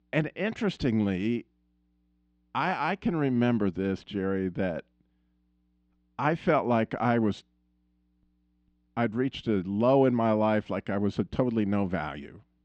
And interestingly, I, I can remember this Jerry that I felt like I was I'd reached a low in my life like I was a totally no value.